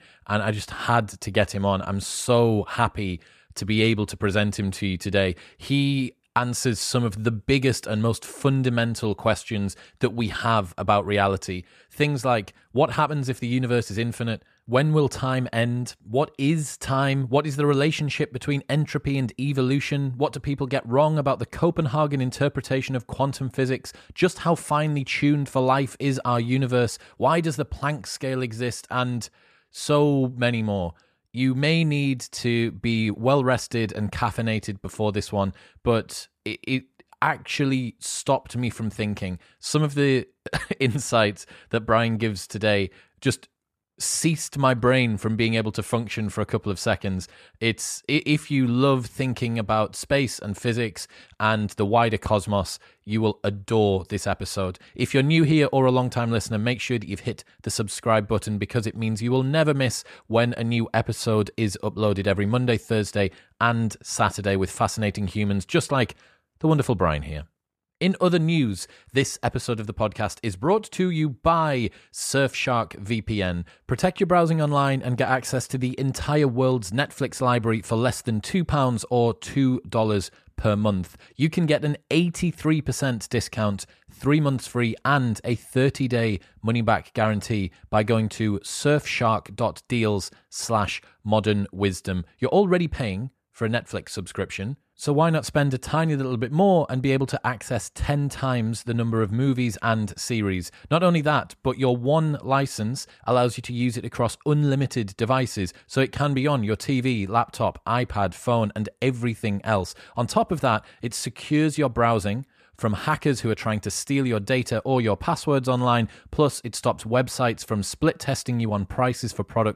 and I just had to get him on. I'm so happy to be able to present him to you today. He answers some of the biggest and most fundamental questions that we have about reality things like what happens if the universe is infinite when will time end what is time what is the relationship between entropy and evolution what do people get wrong about the copenhagen interpretation of quantum physics just how finely tuned for life is our universe why does the planck scale exist and so many more you may need to be well rested and caffeinated before this one but it actually stopped me from thinking some of the insights that Brian gives today just ceased my brain from being able to function for a couple of seconds it's if you love thinking about space and physics and the wider cosmos you will adore this episode if you're new here or a long time listener make sure that you've hit the subscribe button because it means you will never miss when a new episode is uploaded every monday, thursday and saturday with fascinating humans just like the wonderful Brian here. In other news, this episode of the podcast is brought to you by Surfshark VPN. Protect your browsing online and get access to the entire world's Netflix library for less than two pounds or two dollars per month. You can get an 83% discount, three months free, and a 30-day money-back guarantee by going to surfshark.deals/slash modern wisdom. You're already paying for a Netflix subscription. So, why not spend a tiny little bit more and be able to access 10 times the number of movies and series? Not only that, but your one license allows you to use it across unlimited devices. So, it can be on your TV, laptop, iPad, phone, and everything else. On top of that, it secures your browsing. From hackers who are trying to steal your data or your passwords online. Plus, it stops websites from split testing you on prices for